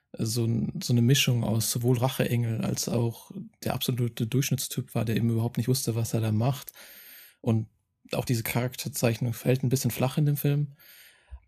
So, so eine Mischung aus sowohl Racheengel als auch der absolute Durchschnittstyp war, der eben überhaupt nicht wusste, was er da macht. Und auch diese Charakterzeichnung fällt ein bisschen flach in dem Film.